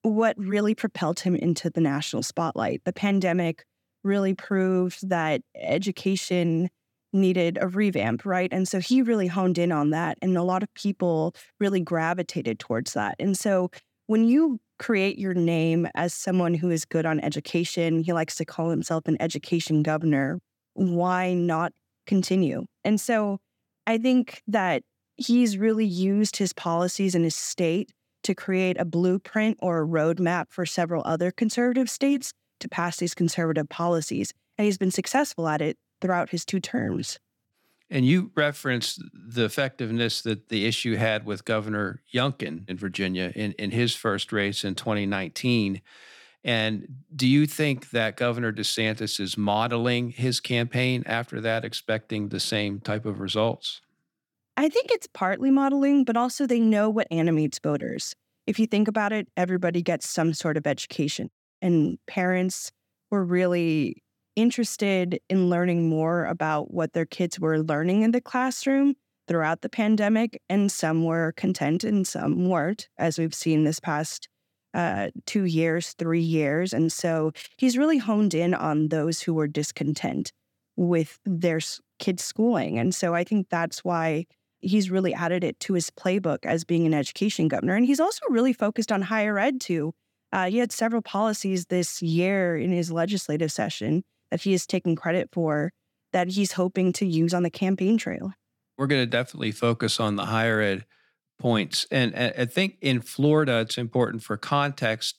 what really propelled him into the national spotlight the pandemic Really proved that education needed a revamp, right? And so he really honed in on that. And a lot of people really gravitated towards that. And so when you create your name as someone who is good on education, he likes to call himself an education governor. Why not continue? And so I think that he's really used his policies in his state to create a blueprint or a roadmap for several other conservative states. To pass these conservative policies. And he's been successful at it throughout his two terms. And you referenced the effectiveness that the issue had with Governor Yunkin in Virginia in, in his first race in 2019. And do you think that Governor DeSantis is modeling his campaign after that, expecting the same type of results? I think it's partly modeling, but also they know what animates voters. If you think about it, everybody gets some sort of education. And parents were really interested in learning more about what their kids were learning in the classroom throughout the pandemic. And some were content and some weren't, as we've seen this past uh, two years, three years. And so he's really honed in on those who were discontent with their kids' schooling. And so I think that's why he's really added it to his playbook as being an education governor. And he's also really focused on higher ed too. Uh, he had several policies this year in his legislative session that he is taking credit for that he's hoping to use on the campaign trail. We're going to definitely focus on the higher ed points. And, and I think in Florida, it's important for context